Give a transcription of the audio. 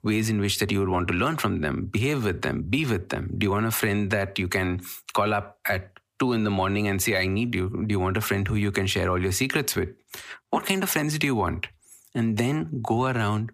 ways in which that you would want to learn from them behave with them be with them do you want a friend that you can Call up at two in the morning and say, I need you. Do you want a friend who you can share all your secrets with? What kind of friends do you want? And then go around